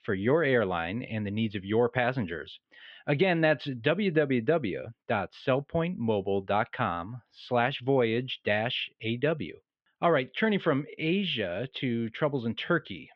for your airline and the needs of your passengers. Again, that's www.cellpointmobile.com slash voyage-aw. All right, turning from Asia to troubles in Turkey.